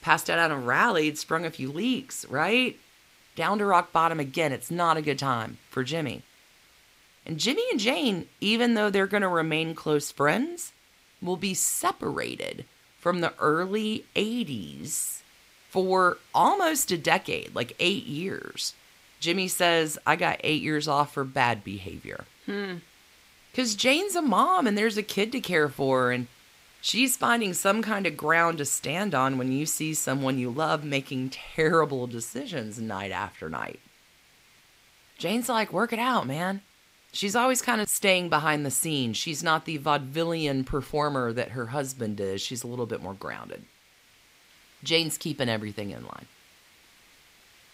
passed out and rallied, sprung a few leaks, right? Down to rock bottom again. It's not a good time for Jimmy. And Jimmy and Jane, even though they're going to remain close friends, will be separated from the early 80s for almost a decade, like eight years jimmy says i got eight years off for bad behavior because hmm. jane's a mom and there's a kid to care for and she's finding some kind of ground to stand on when you see someone you love making terrible decisions night after night jane's like work it out man she's always kind of staying behind the scenes she's not the vaudevillian performer that her husband is she's a little bit more grounded jane's keeping everything in line